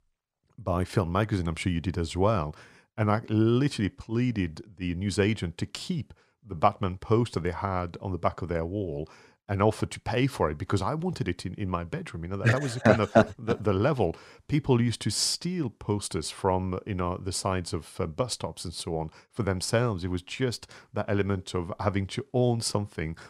buy film magazine I'm sure you did as well and I literally pleaded the news agent to keep the Batman poster they had on the back of their wall an offer to pay for it because I wanted it in, in my bedroom. You know that, that was the kind of the, the level. People used to steal posters from you know the sides of uh, bus stops and so on for themselves. It was just that element of having to own something